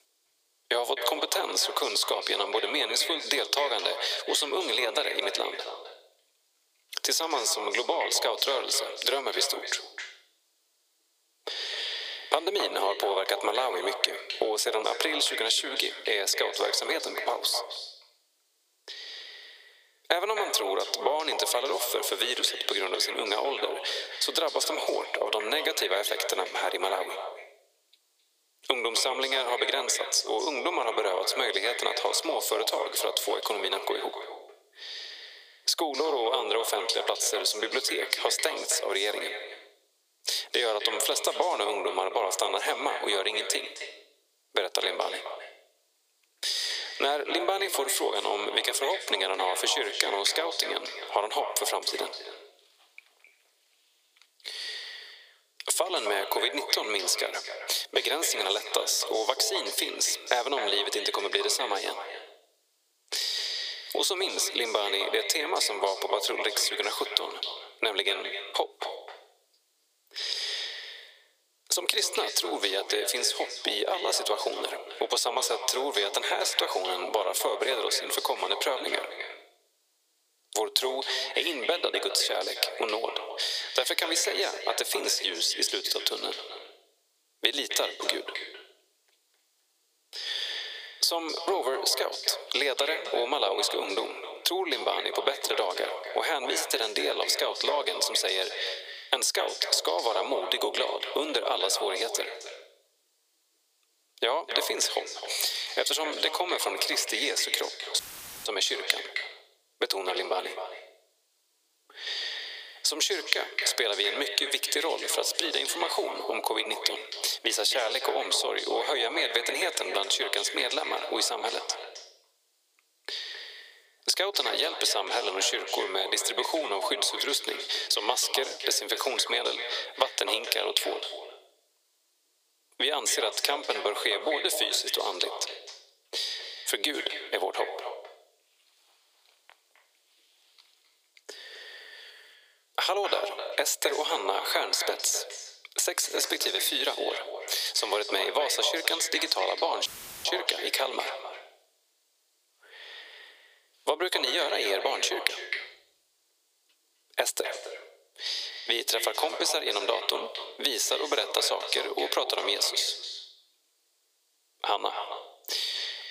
Jag har fått kompetens och kunskap genom både meningsfullt deltagande och som ung ledare i mitt land. Tillsammans som global scoutrörelse drömmer vi stort. Pandemin har påverkat Malawi mycket och sedan april 2020 är scoutverksamheten på paus. Även om man tror att barn inte faller offer för viruset på grund av sin unga ålder så drabbas de hårt av de negativa effekterna här i Malawi. Ungdomssamlingar har begränsats och ungdomar har berövats möjligheten att ha småföretag för att få ekonomin att gå ihop. Skolor och andra offentliga platser som bibliotek har stängts av regeringen. Det gör att de flesta barn och ungdomar bara stannar hemma och gör ingenting, berättar Limbani. När Limbani får frågan om vilka förhoppningar han har för kyrkan och scoutingen, har han hopp för framtiden. Fallen med covid-19 minskar, begränsningarna lättas och vaccin finns, även om livet inte kommer bli detsamma igen. Och så minns Limbani det tema som var på Patrullrix 2017, nämligen hopp. Som kristna tror vi att det finns hopp i alla situationer. Och På samma sätt tror vi att den här situationen bara förbereder oss inför kommande prövningar. Vår tro är inbäddad i Guds kärlek och nåd. Därför kan vi säga att det finns ljus i slutet av tunneln. Vi litar på Gud. Som rover-scout, ledare och malawisk ungdom tror är på bättre dagar och hänvisar till den del av scoutlagen som säger en scout ska vara modig och glad under alla svårigheter. Ja, det finns hopp, eftersom det kommer från Kristi Jesu kropp som är kyrkan, betonar Limbani. Som kyrka spelar vi en mycket viktig roll för att sprida information om covid-19, visa kärlek och omsorg och höja medvetenheten bland kyrkans medlemmar och i samhället. Scouterna hjälper samhällen och kyrkor med distribution av skyddsutrustning som masker, desinfektionsmedel, vattenhinkar och tvål. Vi anser att kampen bör ske både fysiskt och andligt. För Gud är vårt hopp. Hallå där! Ester och Hanna Stjärnspets, sex respektive fyra år som varit med i Vasakyrkans digitala barnkyrka i Kalmar. Vad brukar ni göra i er barnkyrka? Ester. Vi träffar kompisar genom datorn, visar och berättar saker och pratar om Jesus. Hanna,